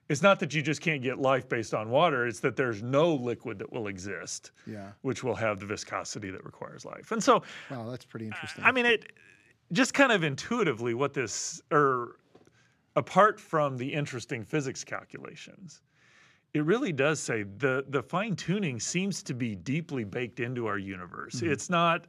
it's not that you just can't get life based on water it's that there's no liquid that will exist yeah. which will have the viscosity that requires life and so oh, that's pretty interesting uh, i mean it just kind of intuitively what this or apart from the interesting physics calculations it really does say the the fine tuning seems to be deeply baked into our universe mm-hmm. it's not